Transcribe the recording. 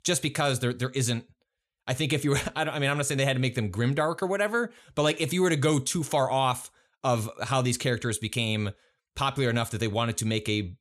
Just because there there isn't, I think if you, were, I, don't, I mean, I'm not saying they had to make them grimdark or whatever, but like if you were to go too far off of how these characters became popular enough that they wanted to make a